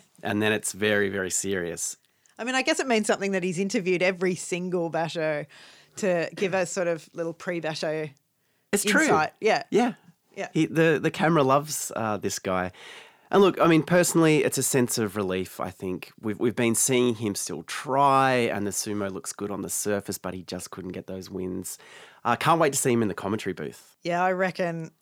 and then it's very very serious. I mean, I guess it means something that he's interviewed every single basho to give us sort of little pre-basho. It's insight. true. Yeah, yeah, yeah. He, the the camera loves uh, this guy. And look, I mean, personally, it's a sense of relief, I think. We've, we've been seeing him still try and the sumo looks good on the surface, but he just couldn't get those wins. I uh, can't wait to see him in the commentary booth. Yeah, I reckon.